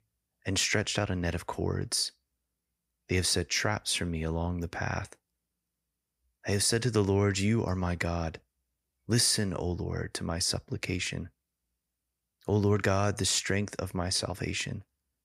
and stretched out a net of cords. They have set traps for me along the path. I have said to the Lord, You are my God. Listen, O Lord, to my supplication. O Lord God, the strength of my salvation.